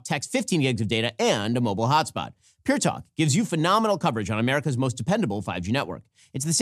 text 15 gigs of data and a mobile hotspot Pure Talk gives you phenomenal coverage on America's most dependable 5G network. It's the